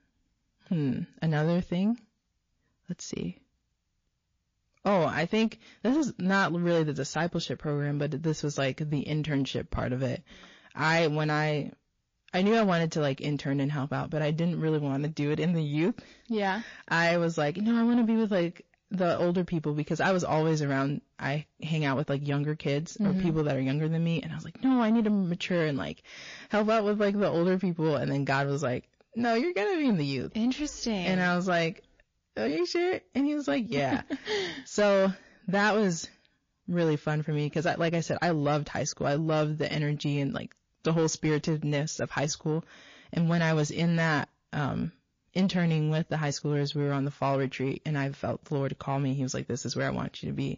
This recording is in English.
hmm, another thing, let's see. Oh, I think this is not really the discipleship program, but this was like the internship part of it. I when I I knew I wanted to like intern and help out, but I didn't really want to do it in the youth. Yeah. I was like, "No, I want to be with like the older people because I was always around I hang out with like younger kids mm-hmm. or people that are younger than me and I was like, "No, I need to mature and like help out with like the older people." And then God was like, "No, you're going to be in the youth." Interesting. And I was like, are you sure? And he was like, yeah. so, that was really fun for me because I, like I said, I loved high school. I loved the energy and like the whole spiritedness of high school. And when I was in that um interning with the high schoolers, we were on the fall retreat and I felt the Lord call me. He was like, this is where I want you to be.